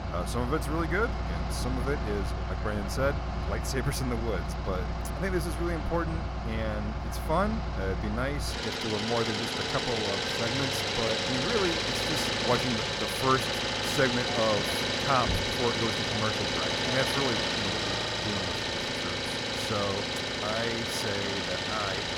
uh, some of it's really good, and some of it is, like Brandon said, lightsabers in the woods. But I think this is really important, and it's fun. Uh, it'd be nice if there were more than just a couple of segments. But I mean, really, it's just watching the, the first segment of cops before it goes to commercial break. I mean, that's really you know what you're doing with with troops. So I say that I